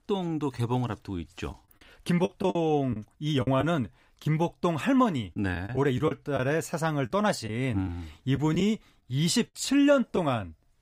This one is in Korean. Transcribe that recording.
개봉을 앞두고 있죠. 김복동 이 영화는 김복동 할머니 네. 올해 1월달에 세상을 떠나신 음. 이분이 27년 동안